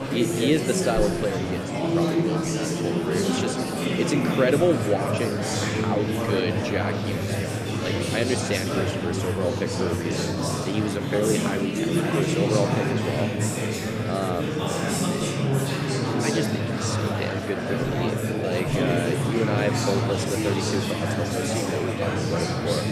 he is the style of player he is, and he probably will be that his whole career. It's just it's incredible watching how good Jack Hughes has got. Like I understand he was first overall pick for a reason, and he was a fairly highly touted first overall pick as well. Um, I just think he's so damn good for the league. Like uh, you and I both listen to Thirty Two Thoughts. That's no secret. We've talked about it before.